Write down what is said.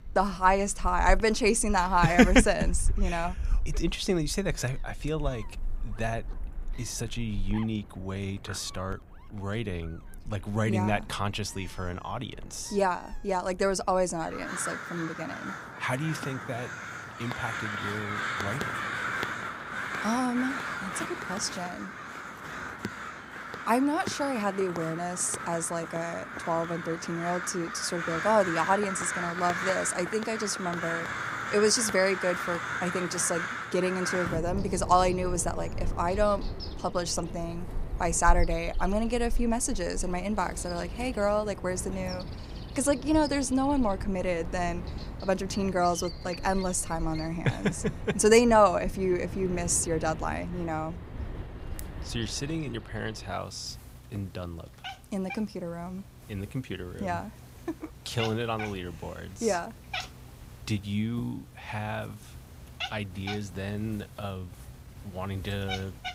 the highest high i've been chasing that high ever since you know it's interesting that you say that because I, I feel like that is such a unique way to start writing like writing yeah. that consciously for an audience yeah yeah like there was always an audience like from the beginning how do you think that impacted your writing um that's a good question i'm not sure i had the awareness as like a 12 and 13 year old to, to sort of be like oh the audience is going to love this i think i just remember it was just very good for i think just like getting into a rhythm because all i knew was that like if i don't publish something by saturday i'm going to get a few messages in my inbox that are like hey girl like where's the new because like you know there's no one more committed than a bunch of teen girls with like endless time on their hands and so they know if you if you miss your deadline you know so you're sitting in your parents house in dunlop in the computer room in the computer room yeah killing it on the leaderboards yeah did you have ideas then of wanting to